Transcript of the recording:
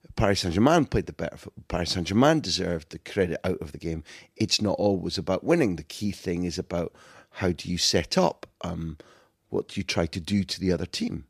Paris Saint-Germain played the better football. Paris Saint-Germain deserved the credit out of the game. It's not always about winning. The key thing is about how do you set up? Um, what do you try to do to the other team?